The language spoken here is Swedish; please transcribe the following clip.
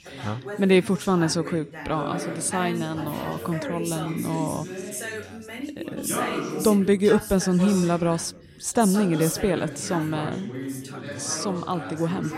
Ja. Men det är fortfarande så sjukt bra. Alltså designen och kontrollen och... Eh, de bygger upp en sån himla bra stämning i det spelet som, som alltid går hem.